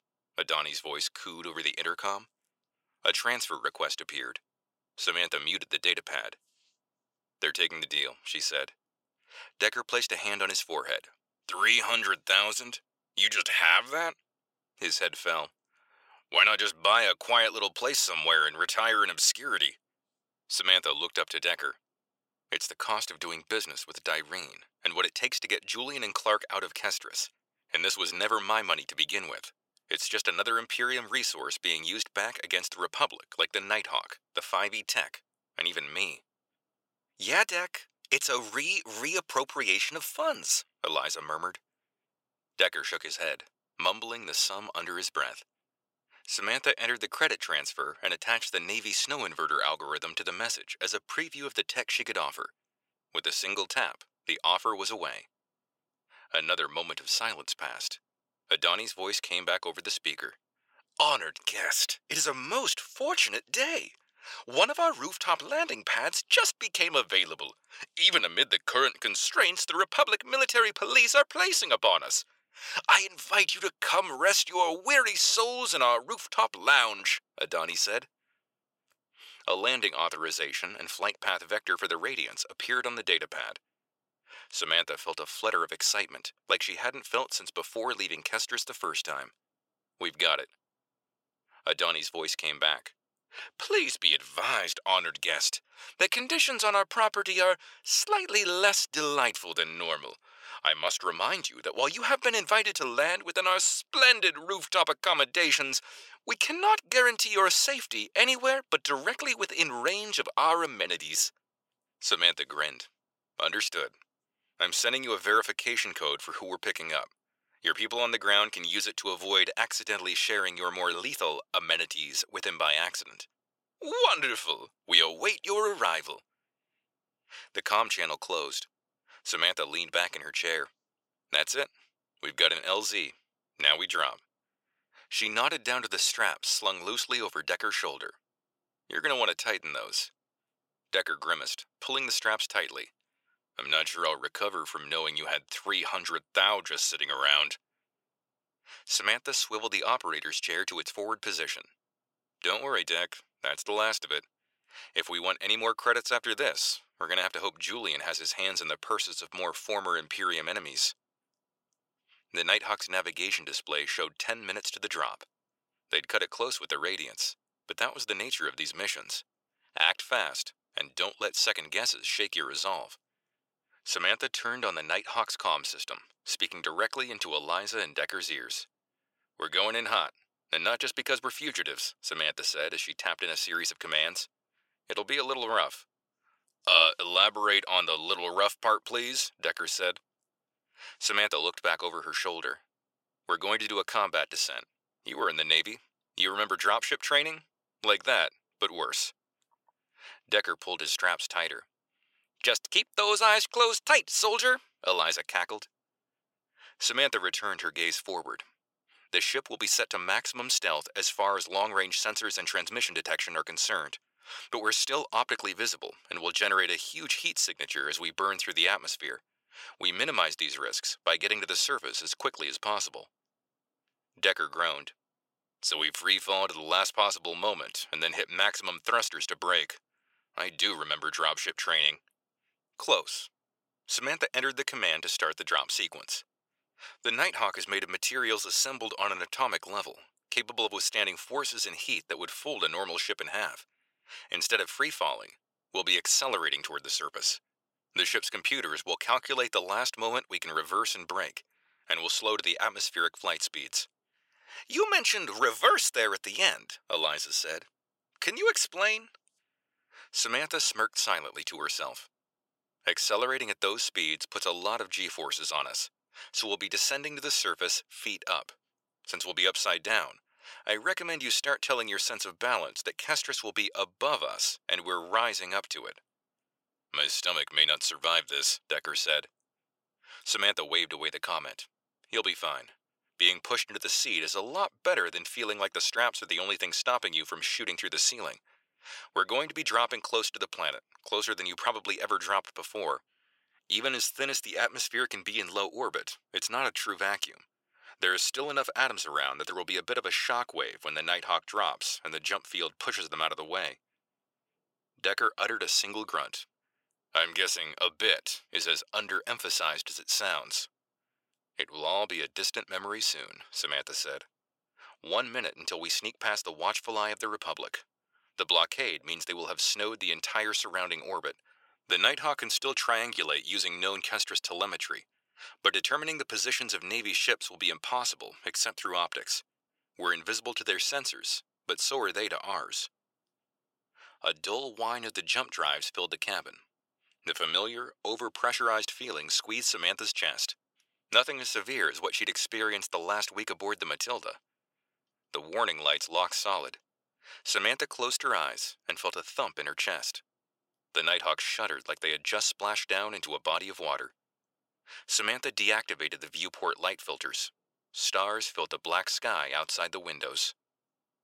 Adoni's voice cooed over the intercom. A transfer request appeared. Samantha muted the data pad. They're taking the deal, she said. Decker placed a hand on his forehead. Three hundred thousand? You just have that? His head fell. Why not just buy a quiet little place somewhere and retire in obscurity? Samantha looked up to Decker. It's the cost of doing business with Dyrene, and what it takes to get Julian and Clark out of Kestris. And this was never my money to begin with. It's just another Imperium resource being used back against the Republic like the Nighthawk, the Five E Tech, and even me. Yeah, Deck, it's a re reappropriation of funds, Eliza murmured. Decker shook his head, mumbling the sum under his breath. Samantha entered the credit transfer and attached the Navy snow inverter algorithm to the message as a preview of the tech she could offer. With a single tap, the offer was away. Another moment of silence passed. Adani's voice came back over the speaker Honored guest, it is a most fortunate day. One of our rooftop landing pads just became available, even amid the current constraints the Republic Military Police are placing upon us. I invite you to come rest your weary souls in our rooftop lounge," Adoni said. A landing authorization and flight path vector for the Radiance appeared on the datapad. Samantha felt a flutter of excitement, like she hadn't felt since before leaving Kestris the first time. We've got it," Adoni's voice came back. "Please be advised, honored guest, that conditions on our property are slightly less delightful than normal." i must remind you that while you have been invited to land within our splendid rooftop accommodations we cannot guarantee your safety anywhere but directly within range of our amenities." samantha grinned. "understood. i'm sending you a verification code for who we're picking up. your people on the ground can use it to avoid accidentally sharing your more lethal amenities with him by accident." "wonderful. we await your arrival." the com channel closed. Samantha leaned back in her chair. That's it. We've got an LZ. Now we drop. She nodded down to the straps slung loosely over Decker's shoulder. You're going to want to tighten those. Decker grimaced, pulling the straps tightly. I'm not sure I'll recover from knowing you had 300 thou just sitting around. Samantha swiveled the operator's chair to its forward position. Don't worry, Deck. That's the last of it. If we want any more credits after this, we're going to have to hope Julian has his hands in the purses of more former Imperium enemies. The Nighthawk's navigation display showed 10 minutes to the drop. They'd cut it close with the radiance, but that was the nature of these missions. Act fast, and don't let second guesses shake your resolve. Samantha turned on the Nighthawk's comm system, speaking directly into Eliza and Decker's ears. We're going in hot, and not just because we're fugitives, Samantha said as she tapped in a series of commands. It'll be a little rough. Uh, elaborate on the little rough part, please, Decker said. Samantha looked back over her shoulder. We're going to do a combat descent. You were in the Navy. You remember dropship training? Like that, but worse. Decker pulled his straps tighter. Just keep those eyes closed tight, soldier! Eliza cackled. Samantha returned her gaze forward. The ship will be set to maximum stealth as far as long range sensors and transmission detection are concerned. But we're still optically visible and will generate a huge heat signature as we burn through the atmosphere. We minimize these risks by getting to the surface as quickly as possible. Decker groaned. So we free fall to the last possible moment and then hit maximum thrusters to break. I do remember dropship training. Close. Samantha entered the command to start the drop sequence. The Nighthawk is made of materials assembled on an atomic level, capable of withstanding forces and heat that would fold a normal ship in half instead of free falling, we'll be accelerating toward the surface. The ship's computers will calculate the last moment we can reverse and break, and we'll slow to the atmospheric flight speeds. You mentioned reverse there at the end, Eliza said. Can you explain? Samantha smirked silently to herself. Accelerating at those speeds puts a lot of G forces on us, so we'll be descending to the surface feet up. Since we'll be upside down, I recommend you start telling your sense of balance that Kestris will be above us and we're rising up to it. My stomach may not survive this, Decker said. Samantha waved away the comment. You'll be fine. Being pushed into the seat is a lot better than feeling like the straps are the only thing stopping you from shooting through the ceiling. We're going to be dropping close to the planet, closer than you probably ever dropped before. Even as thin as the atmosphere can be in low orbit, it's not a true vacuum. There is still enough atoms around that there will be a bit of a shockwave when the Nighthawk drops and the jump field pushes them out of the way. Decker uttered a single grunt. I'm guessing a bit is as underemphasized as it sounds. It will all be a distant memory soon, Samantha said. One minute until we sneak past the watchful eye of the Republic. The blockade means they will have snowed the entire surrounding orbit. The Nighthawk can still triangulate using known Kestris telemetry, but determining the positions of Navy ships will be impossible except through optics. We're invisible to their sensors, but so are they to ours. A dull whine of the jump drives filled the cabin. The familiar, overpressurized feeling squeezed Samantha's chest. Nothing as severe as what she'd experienced the last week aboard the Matilda. The warning lights locked solid. Samantha closed her eyes and felt a thump in her chest. The Nighthawks shuddered like they had just splashed down into a body of water. Samantha deactivated the viewport light filters. Stars filled the black sky outside the windows.